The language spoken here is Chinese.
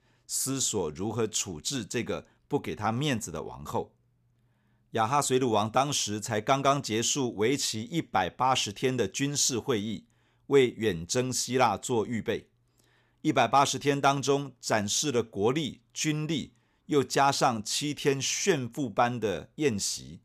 ，思索如何处置这个不给他面子的王后。雅哈水鲁王当时才刚刚结束为期一百八十天的军事会议，为远征希腊做预备。一百八十天当中，展示了国力、军力，又加上七天炫富般的宴席